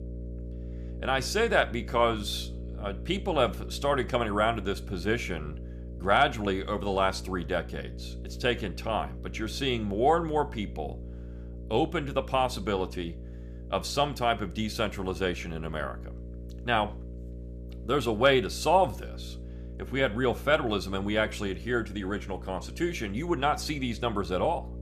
And I say that because uh, people have started coming around to this position gradually over the last three decades. It's taken time, but you're seeing more and more people open to the possibility of some type of decentralization in America. Now, there's a way to solve this. If we had real federalism and we actually adhered to the original Constitution, you would not see these numbers at all,